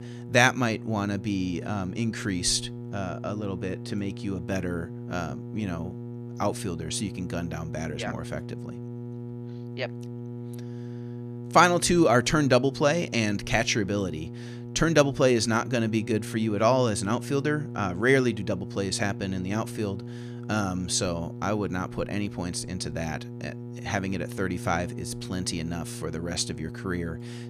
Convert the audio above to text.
that might want to be um, increased uh, a little bit to make you a better, uh, you know. Outfielder, so you can gun down batters yeah. more effectively. Yep. Final two are turn double play and catcher ability. Turn double play is not going to be good for you at all as an outfielder. Uh, rarely do double plays happen in the outfield. Um, so I would not put any points into that. Having it at 35 is plenty enough for the rest of your career.